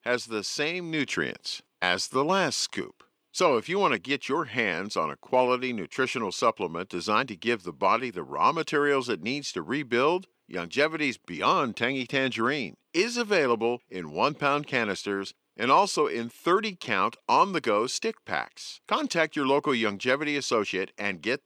has the same nutrients as the last scoop. So, if you want to get your hands on a quality nutritional supplement designed to give the body the raw materials it needs to rebuild longevity's beyond tangy tangerine, is available in 1-pound canisters and also in 30 count on the go stick packs. Contact your local longevity associate and get